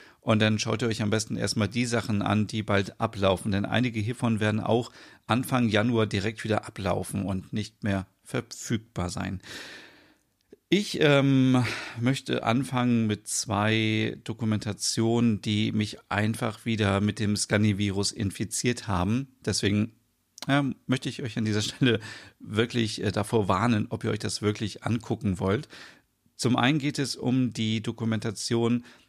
Und dann schaut ihr euch am besten erstmal die Sachen an, die bald ablaufen. Denn einige hiervon werden auch Anfang Januar direkt wieder ablaufen und nicht mehr verfügbar sein. Ich ähm, möchte anfangen mit zwei Dokumentationen, die mich einfach wieder mit dem Scanny-Virus infiziert haben. Deswegen äh, möchte ich euch an dieser Stelle wirklich äh, davor warnen, ob ihr euch das wirklich angucken wollt. Zum einen geht es um die Dokumentation.